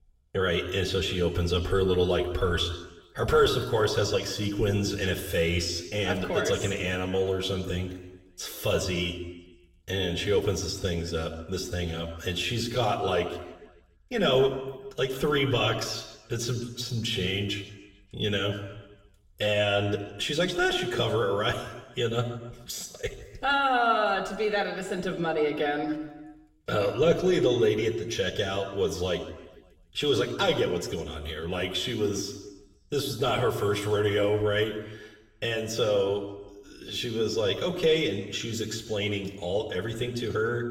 right? And so she opens up her little like purse. Her purse, of course, has like sequins and a face, and of course. it's like an animal or something. It's fuzzy, and she opens this things up, this thing up, and she's got like, you know, like three bucks It's some some change, you know. And she's like, that should cover it, right? you know Just like. oh, to be that innocent of money again uh, luckily the lady at the checkout was like she was like i get what's going on here like she was this was not her first rodeo right and so she was like okay and she was explaining all everything to her